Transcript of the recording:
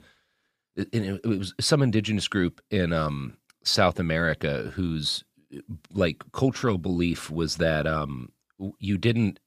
it was some indigenous group in um South America whose like cultural belief was that um you didn't